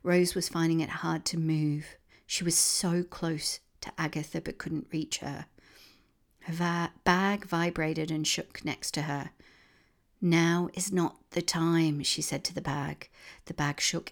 Rose was finding it hard to move. She was so close to Agatha but couldn't reach her. Her va- bag vibrated and shook next to her. Now is not the time, she said to the bag. The bag shook